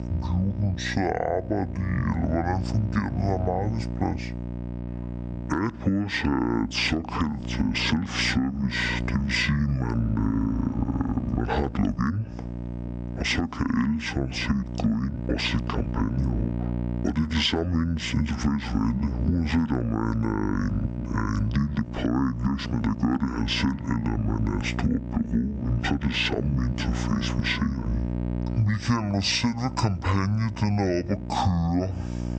computeren, og arbejder i, eller hvordan fungerer den her markedsplads? AdWords er et såkaldt self-service, det vil sige, at man, øh, man har et login, og så kan alle sådan set gå ind og sætte kampagne op. Og det er det samme interface for alle. Uanset om man er en, er en lille privat virksomhed, der gør det her selv, eller man er et stort bureau. så er det samme interface, vi ser her i. Michael, når selve kampagnen er op at køre,